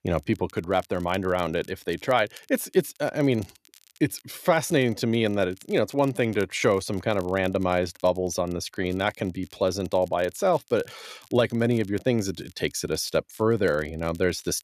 you know people could wrap their mind around it if they tried. It's it's uh, I mean. It's fascinating to me in that it's, you know, it's one thing to show some kind of randomized bubbles on the screen that can be pleasant all by itself, but like many of your things it, it takes it a step further, you know, there's this